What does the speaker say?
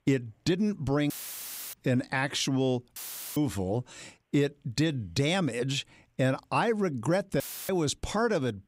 It didn't bring an actual removal. It did damage. And I regret that I was part of it,